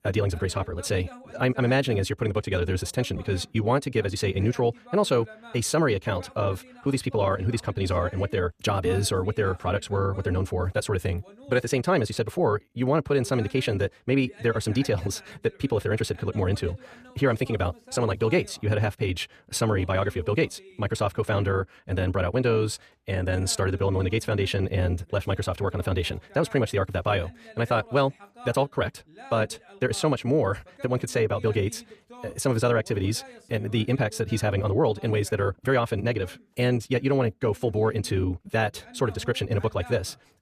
uh, dealings of grace hopper let's say I'm I'm imagining as you're putting the book together there's this tension because you want to give as you say a neutral and also a summary account of who these people are and who these companies are and what their job is or what their products were what they're known for that sort of thing but at the same time as you said before you want to put in some indication that maybe there are some details that people if they're interested could look more into here I'm thinking about Someone like Bill Gates, you had a half page summary biography of Bill Gates, Microsoft co founder, and then brought out Windows, and then started the Bill and Melinda Gates Foundation and left Microsoft to work on the foundation. That was pretty much the arc of that bio. And I thought, well, that's all correct, but there is so much more that one could say about Bill Gates, uh, some of his other activities and the impacts that he's having on the world in ways that are very often negative and yet you don't want to go full bore into that sort of description in a book like this